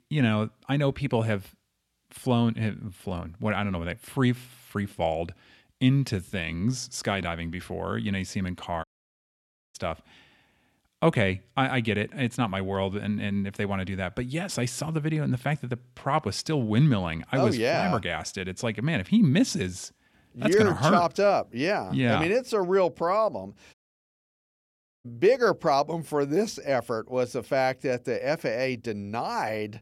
you know i know people have flown have flown what i don't know what free free fall into things skydiving before you know you see them in cars stuff okay i, I get it it's not my world and, and if they want to do that but yes i saw the video and the fact that the prop was still windmilling i oh, was flabbergasted yeah. it's like man if he misses that's You're chopped up, yeah. yeah. I mean, it's a real problem. bigger problem for this effort was the fact that the FAA denied,